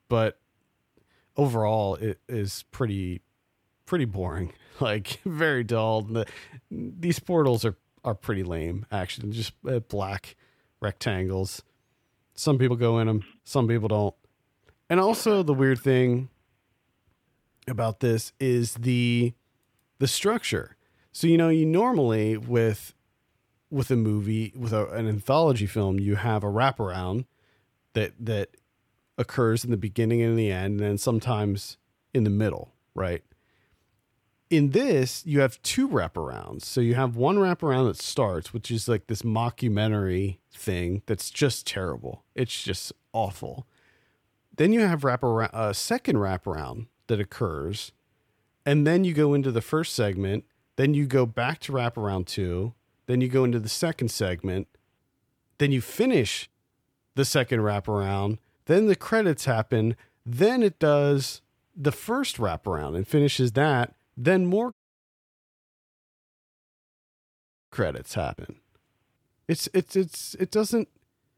but overall, it is pretty, pretty boring. Like very dull. And the, these portals are, are pretty lame, actually. Just uh, black rectangles. Some people go in them, some people don't. And also, the weird thing about this is the the structure. So, you know, you normally with with a movie with a, an anthology film, you have a wraparound. That occurs in the beginning and in the end, and then sometimes in the middle, right? In this, you have two wraparounds. So you have one wraparound that starts, which is like this mockumentary thing that's just terrible. It's just awful. Then you have a uh, second wraparound that occurs, and then you go into the first segment. Then you go back to wraparound two. Then you go into the second segment. Then you finish. The second wraparound, then the credits happen. Then it does the first wraparound and finishes that. Then more credits happen. It's it's it's it doesn't.